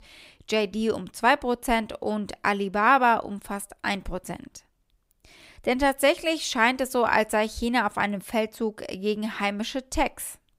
JD um zwei Prozent und Alibaba um fast ein Prozent. Denn tatsächlich scheint es so, als sei China auf einem Feldzug gegen heimische Techs.